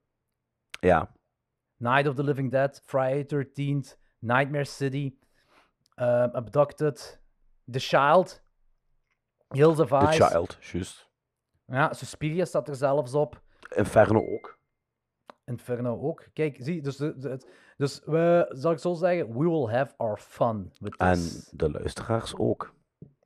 ja Night of the Living Dead, Friday 13th Nightmare City uh, Abducted The Child The Child, juist ja, Suspiria staat er zelfs op Inferno ook Inferno ook. Kijk, zie, dus, dus... Dus we... Zal ik zo zeggen? We will have our fun with this. En de luisteraars ook.